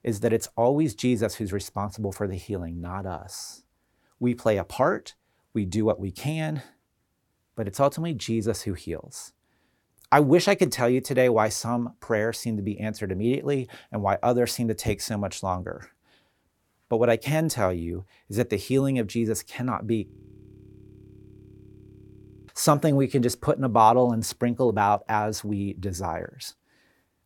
is that it's always Jesus who's responsible for the healing, not us. We play a part, we do what we can, but it's ultimately Jesus who heals. I wish I could tell you today why some prayers seem to be answered immediately and why others seem to take so much longer. But what I can tell you is that the healing of Jesus cannot be something we can just put in a bottle and sprinkle about as we desire.